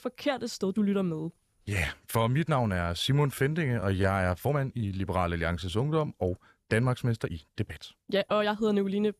forkerte sted, du lytter med. Ja, for mit navn er Simon Fendinge, og jeg er formand i Liberal Alliances Ungdom og Danmarks mester i debat. Ja, og jeg hedder Nicoline